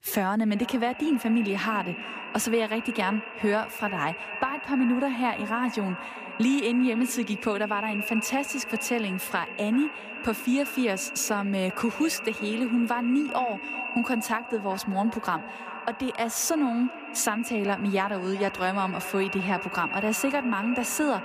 40'erne, men det kan være, at din familie har det. Og så vil jeg rigtig gerne høre fra dig. Bare et par minutter her i radioen. Lige inden hjemmetid gik på, der var der en fantastisk fortælling fra Annie på 84, som øh, kunne huske det hele. Hun var ni år. Hun kontaktede vores morgenprogram. Og det er sådan nogle samtaler med jer derude, jeg drømmer om at få i det her program. Og der er sikkert mange, der sidder